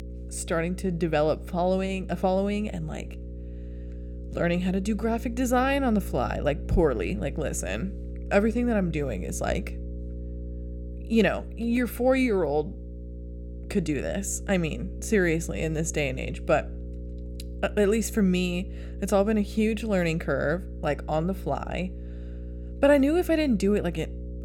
starting to develop following a following and like learning how to do graphic design on the fly like poorly like listen everything that i'm doing is like you know your four-year-old could do this i mean seriously in this day and age but at least for me it's all been a huge learning curve like on the fly but i knew if i didn't do it like it